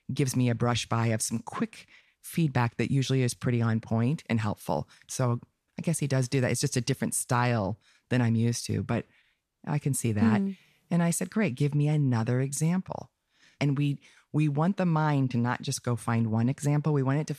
gives me a brush by of some quick feedback that usually is pretty on point and helpful." So, I guess he does do that. It's just a different style than I'm used to, but I can see that. Mm-hmm. And I said, "Great, give me another example." And we we want the mind to not just go find one example. We want it to